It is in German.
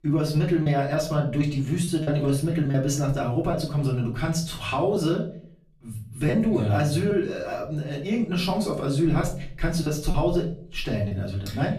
über das Mittelmeer, erstmal durch die Wüste, dann über das Mittelmeer bis nach Europa zu kommen, sondern du kannst zu Hause... Wenn du ja. Asyl, äh, äh, irgendeine Chance auf Asyl hast, kannst du das zu Hause stellen, den Asyl? Nein?